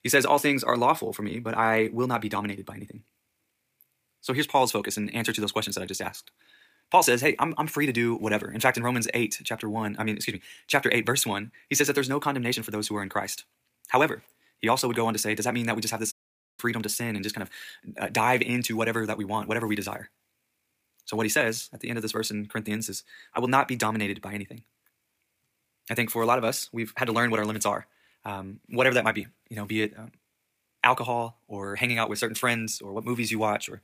He says all things are lawful for me, but I will not be dominated by anything. So here's Paul's focus and answer to those questions that I just asked. Paul says, Hey, I'm, I'm free to do whatever. In fact, in Romans 8, chapter 1, I mean, excuse me, chapter 8, verse 1, he says that there's no condemnation for those who are in Christ. However, he also would go on to say, Does that mean that we just have this freedom to sin and just kind of uh, dive into whatever that we want, whatever we desire? So, what he says at the end of this verse in Corinthians is, I will not be dominated by anything. I think for a lot of us, we've had to learn what our limits are, um, whatever that might be, you know, be it um, alcohol or hanging out with certain friends or what movies you watch or